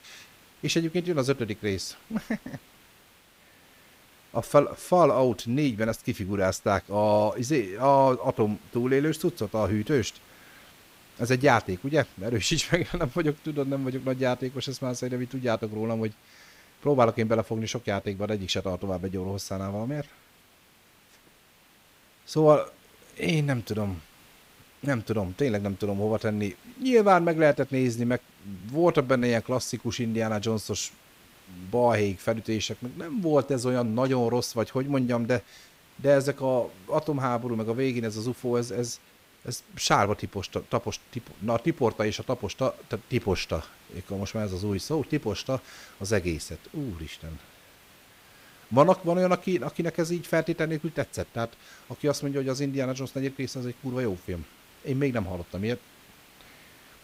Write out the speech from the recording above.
És egyébként jön az ötödik rész. A Fallout 4-ben ezt kifigurázták, a, az, az atom túlélős cuccot, a hűtőst. Ez egy játék, ugye? Erős meg nem vagyok, tudod, nem vagyok nagy játékos, ezt már szerintem hogy tudjátok rólam, hogy próbálok én belefogni sok játékban, de egyik se tart tovább egy óra hosszánál valamiért. Szóval én nem tudom, nem tudom, tényleg nem tudom hova tenni. Nyilván meg lehetett nézni, volt benne ilyen klasszikus Indiana Jones-os balhéig felütések, meg nem volt ez olyan nagyon rossz, vagy hogy mondjam, de, de ezek az atomháború, meg a végén ez az UFO, ez, ez, ez sárva tiposta, tapos, tip, na a tiporta és a taposta, te, tiposta, Ekkor most már ez az új szó, tiposta az egészet. Úristen! Van, van olyan, aki, akinek ez így feltétel tetszett? Tehát aki azt mondja, hogy az Indiana Jones negyed rész az egy kurva jó film. Én még nem hallottam ilyet.